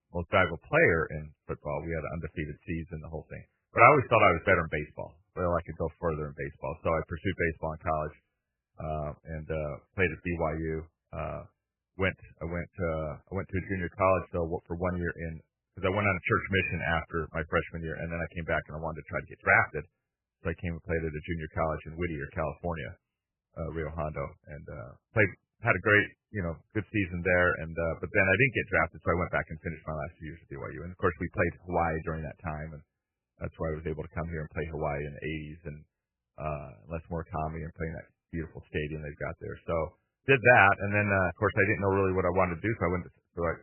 most valuable player in football we had an undefeated season the whole thing but i always felt i was better in baseball well i could go further in baseball so i pursued baseball in college uh, and uh played at byu uh Went I went uh, I went to a junior college though so for one year in because I went on a church mission after my freshman year and then I came back and I wanted to try to get drafted, so I came and played at a junior college in Whittier, California, uh, Rio Hondo, and uh, played had a great you know good season there and uh, but then I didn't get drafted so I went back and finished my last two years at BYU and of course we played Hawaii during that time and that's where I was able to come here and play Hawaii in the 80s and uh, and less more comedy and playing that beautiful stadium they've got there so did that and then uh, of course i didn't know really what i wanted to do so, I went to, so